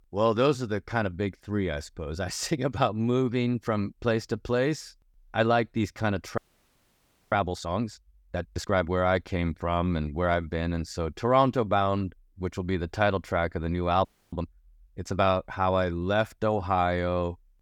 well, those are the kind of big three, I suppose. I sing about moving from place to place. I like these kind of travel songs that describe where i came from and where i've been and so toronto bound which will be the title track of the new album it's about how i left ohio